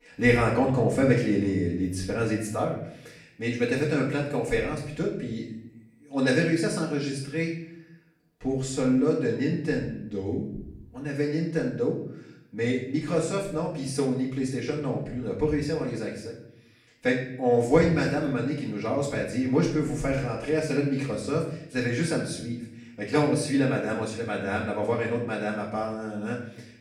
les rencontres qu'on fait avec les les différents éditeurs. Mais je m'étais fait un plan de conférence, puis tout. Puis on avait réussi à s'enregistrer pour cela de Nintendo. On avait Nintendo, mais Microsoft, non, puis Sony, PlayStation, non plus. On n'a pas réussi à avoir les accès fait qu'on voit une madame à un moment donné qui nous jase pas à dire moi je peux vous faire rentrer à cela de Microsoft vous avez juste à me suivre fait que là on suit la madame on suit la madame là, on va voir une autre madame à part